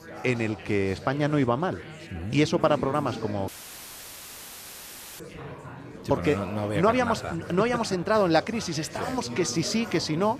en el que España no iba mal. Uh-huh. Y eso para programas como Porque sí, no, no, había no, habíamos, no, no habíamos entrado en la crisis, estábamos que si sí, que si sí, sí, sí, no.